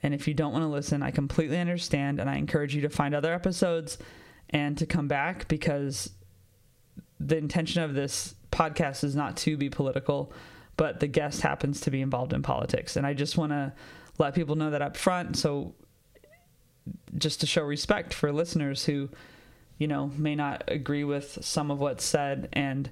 and if you don't want to listen, I completely understand. And I encourage you to find other episodes and to come back because the intention of this podcast is not to be political, but the guest happens to be involved in politics. And I just want to let people know that up front. So, just to show respect for listeners who, you know, may not agree with some of what's said. And